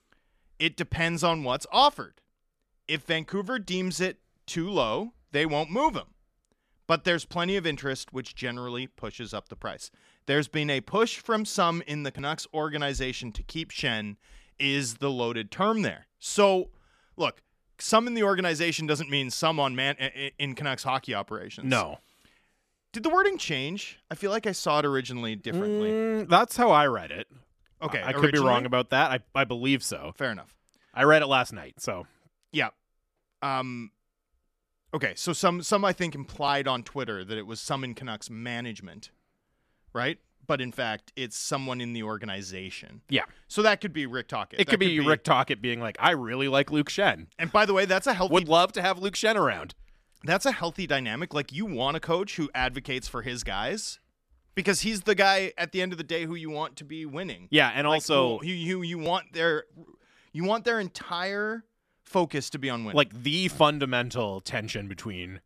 it depends on what's offered. If Vancouver deems it too low, they won't move him. But there's plenty of interest, which generally pushes up the price. There's been a push from some in the Canucks organization to keep Shen, is the loaded term there. So, look. Some in the organization doesn't mean some on man in Canucks hockey operations. No. Did the wording change? I feel like I saw it originally differently. Mm, that's how I read it. Okay, uh, I originally. could be wrong about that. I, I believe so. Fair enough. I read it last night, so yeah. Um, okay, so some some I think implied on Twitter that it was some in Canucks management. Right? but in fact it's someone in the organization yeah so that could be rick tockett it that could, be could be rick tockett being like i really like luke shen and by the way that's a healthy would love to have luke shen around that's a healthy dynamic like you want a coach who advocates for his guys because he's the guy at the end of the day who you want to be winning yeah and like also who, you, you want their you want their entire focus to be on winning like the fundamental tension between